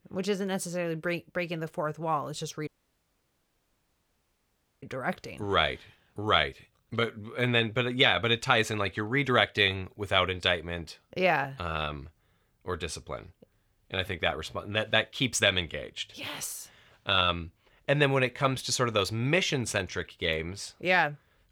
Which isn't necessarily breaking break the fourth wall. It's just redirecting, right? Right. But and then but yeah, but it ties in like you're redirecting without indictment, yeah, um, or discipline, and I think that responds that that keeps them engaged. Yes. Um, and then when it comes to sort of those mission centric games, yeah.